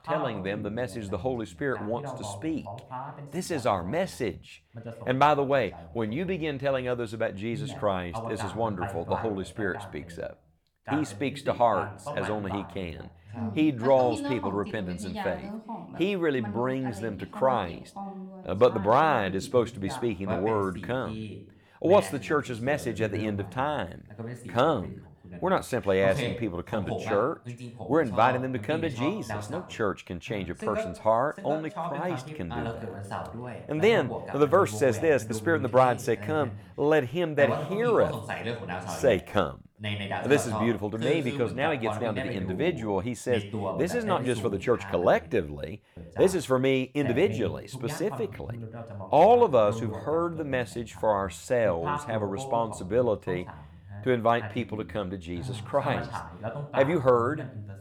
telling them the message the Holy Spirit wants to speak. This is our message. And by the way, when you begin telling others about Jesus Christ, this is wonderful. The Holy Spirit speaks up. He speaks to hearts as only He can. He draws people to repentance and faith. He really brings them to Christ. Uh, but the bride is supposed to be speaking the word, Come. Well, what's the church's message at the end of time? Come. We're not simply asking people to come to church, we're inviting them to come to Jesus. No church can change a person's heart, only Christ can do that. And then the verse says this the Spirit and the bride say, Come, let him that heareth say, Come. This is beautiful to me because now he gets down to the individual. He says, This is not just for the church collectively, this is for me individually, specifically. All of us who've heard the message for ourselves have a responsibility to invite people to come to Jesus Christ. Have you heard?